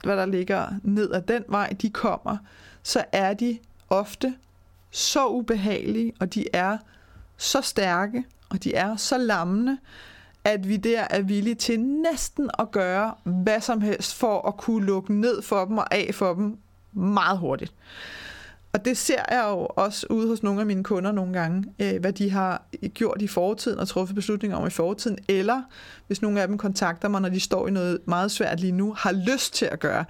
hvad der ligger ned ad den vej, de kommer, så er de ofte så ubehagelige, og de er så stærke, og de er så lammende, at vi der er villige til næsten at gøre hvad som helst for at kunne lukke ned for dem og af for dem meget hurtigt. Og det ser jeg jo også ude hos nogle af mine kunder nogle gange, hvad de har gjort i fortiden og truffet beslutninger om i fortiden, eller hvis nogle af dem kontakter mig, når de står i noget meget svært lige nu, har lyst til at gøre.